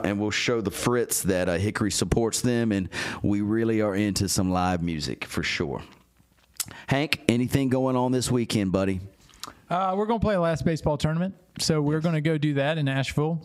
and we'll show the Fritz that uh, Hickory supports them. And we really are into some live music for sure. Hank, anything going on this weekend, buddy? Uh, we're going to play a last baseball tournament. So we're yes. going to go do that in Asheville.